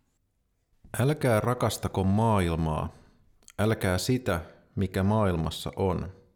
Älkää rakastako maailmaa. Älkää sitä, mikä maailmassa on.